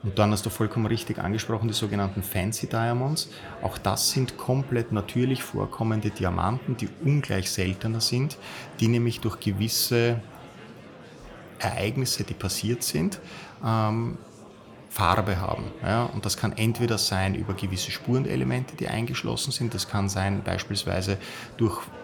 Und dann hast du vollkommen richtig angesprochen, die sogenannten Fancy Diamonds. Auch das sind komplett natürlich vorkommende Diamanten, die ungleich seltener sind, die nämlich durch gewisse Ereignisse, die passiert sind, ähm, Farbe haben. Ja? Und das kann entweder sein über gewisse Spurenelemente, die eingeschlossen sind. Das kann sein, beispielsweise, durch